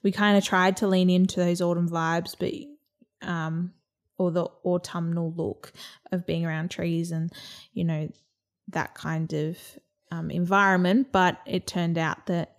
we kind of tried to lean into those autumn vibes, but. Um, or the autumnal look of being around trees and you know that kind of um, environment, but it turned out that